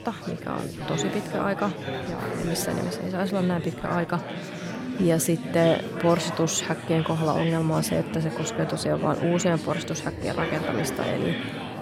mikä on tosi pitkä aika ja, ja missään nimessä ei saisi olla näin pitkä aika. Ja sitten porsitushäkkien kohdalla ongelma on se, että se koskee tosiaan vain uusien porsitushäkkien rakentamista. Eli